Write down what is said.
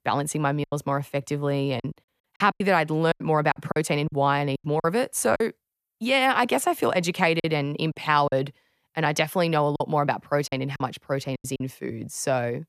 balancing my meals more effectively and happy that i'd learned more about protein and why i need more of it so yeah i guess i feel educated and empowered and i definitely know a lot more about protein and how much protein is in foods so